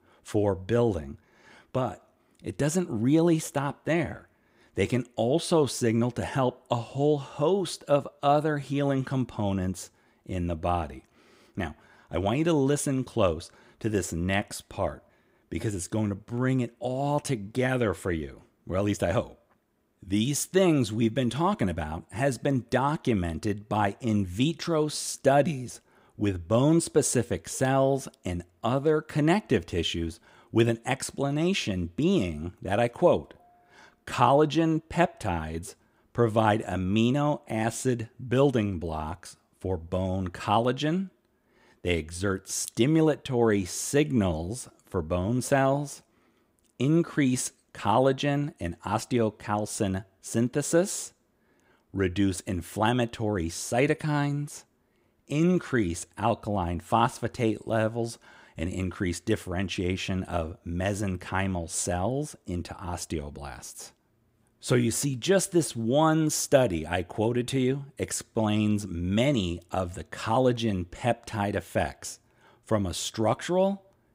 for building. But it doesn't really stop there, they can also signal to help a whole host of other healing components in the body. Now, I want you to listen close to this next part because it's going to bring it all together for you, or at least I hope. These things we've been talking about has been documented by in vitro studies with bone-specific cells and other connective tissues with an explanation being that I quote, collagen peptides provide amino acid building blocks for bone collagen. They exert stimulatory signals for bone cells, increase collagen and osteocalcin synthesis, reduce inflammatory cytokines, increase alkaline phosphatate levels, and increase differentiation of mesenchymal cells into osteoblasts. So, you see, just this one study I quoted to you explains many of the collagen peptide effects from a structural